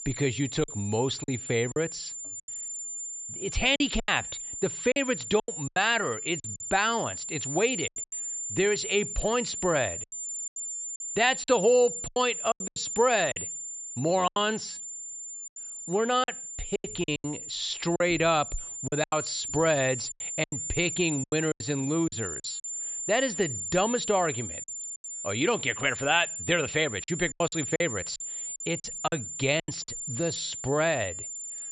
because you took mostly favorites, it's handicapped. The favorites don't matter. It's balanced. It's weighted. There's a point spread. That's the whole point of the spread. Morons, we're not picking straight up without spreads and picking winners and losers. That is the dumbest argument. Oh, you don't get credit for that. They're the favorites. You pick mostly favorites. It's against the spread.